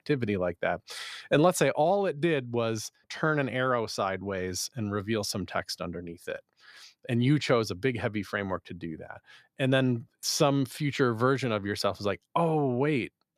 like that. And let's say all it did was turn an arrow sideways and reveal some text underneath it. And you chose a big heavy framework to do that. And then some future version of yourself is like, oh, wait,